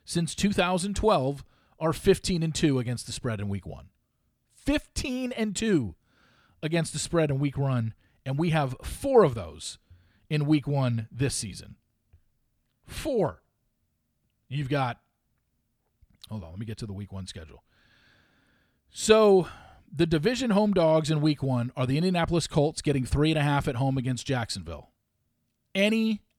since 2012 are 15 and two against the spread in week one 15 and two Against the spread in week run, and we have four of those in week one this season. Four. You've got hold on, let me get to the week one schedule. So the division home dogs in week one are the Indianapolis Colts getting three and a half at home against Jacksonville. Any